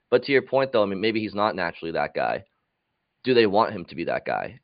but to your point though, I mean maybe he's not naturally that guy. Do they want him to be that guy?